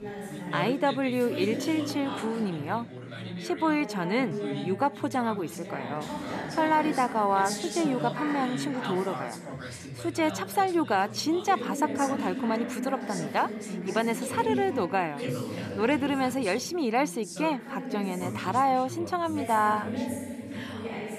IW1779님이요. 15일 저는 육아 포장하고 있을 거예요. 설날이 다가와 수제 육아 판매하는 친구 도우러 가요. 수제 찹쌀 육아 진짜 바삭하고 달콤하니 부드럽답니다. 입안에서 사르르 녹아요. 노래 들으면서 열심히 일할 수 있게 박정현의 달아요 신청합니다.